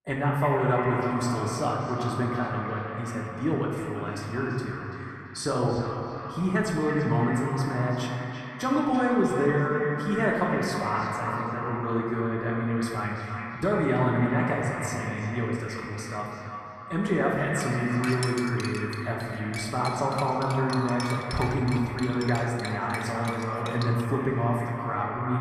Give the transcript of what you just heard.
and not follow it up with, You still suck, which has been kind of what he's had to deal with for the last year or two. So he had some really good moments in this match jungle boy was there he had a couple spots i think that were really good i mean it was fine darby ellen i mean that guy's insane he always does cool stuff m.j.f had some really creative fu spots i'll call them during the match like poking the three other guys in the eyes all in a row and then flipping off the crowd